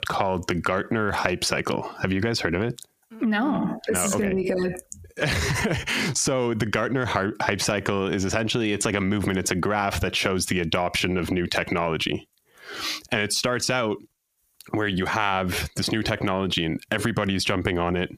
called the Gartner hype cycle. Have you guys heard of it? No. This no, is okay. going to be good. so, the Gartner hype cycle is essentially, it's like a movement. It's a graph that shows the adoption of new technology. And it starts out where you have this new technology and everybody's jumping on it.